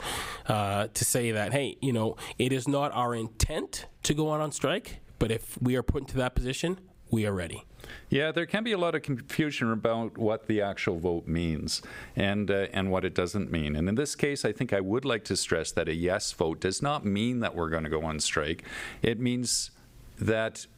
uh, to say that, hey, you know, it is not our intent to go out on strike, but if we are put into that position, we are ready. Yeah, there can be a lot of confusion about what the actual vote means and, uh, and what it doesn't mean. And in this case, I think I would like to stress that a yes vote does not mean that we're going to go on strike. It means that